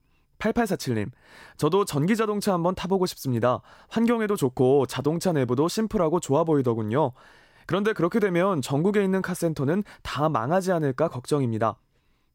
8847님, 저도 전기 자동차 한번 타보고 싶습니다. 환경에도 좋고 자동차 내부도 심플하고 좋아 보이더군요. 그런데 그렇게 되면 전국에 있는 카센터는 다 망하지 않을까 걱정입니다.